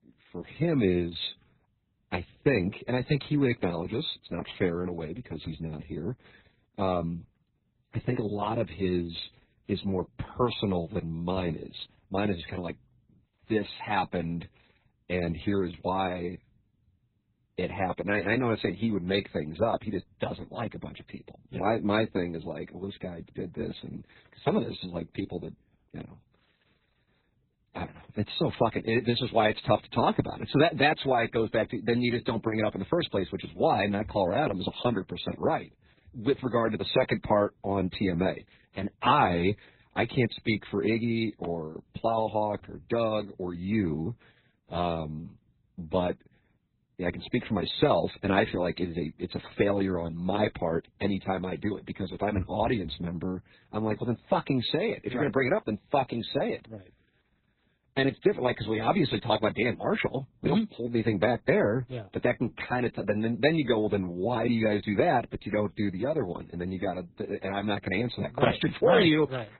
for him is, I think, and I think he would acknowledge this, it's not fair in a way because he's not here. Um, I think a lot of his is more personal than mine is. Mine is just kind of like, this happened and here is why it happened. I I know what I'm saying. He would make things up. He just doesn't like a bunch of people. Yeah. My, my thing is like, well, this guy did this and cause some of this is like people that, you know, I don't know. It's so fucking. It, this is why it's tough to talk about it. So that that's why it goes back to. Then you just don't bring it up in the first place, which is why not. Colorado Adam is a hundred percent right with regard to the second part on TMA. And I, I can't speak for Iggy or Plowhawk or Doug or you, um, but I can speak for myself. And I feel like it is a it's a failure on my part anytime I do it because if I'm an audience member, I'm like, well, then fucking say it. If right. you're gonna bring it up, then fucking say it. Right. And it's different, like, because we obviously talk about Dan Marshall. We mm-hmm. don't hold anything back there. Yeah. But that can kind of t- then Then you go, well, then why do you guys do that? But you don't do the other one. And then you got to, th- and I'm not going to answer that question right. for right. you.